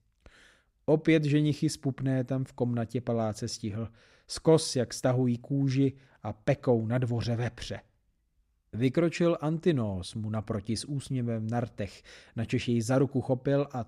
Opět ženichy spupné tam v komnatě paláce stihl. Skos jak stahují kůži a pekou na dvoře vepře. Vykročil Antinós mu naproti s úsměvem nartech, načež jej za ruku chopil a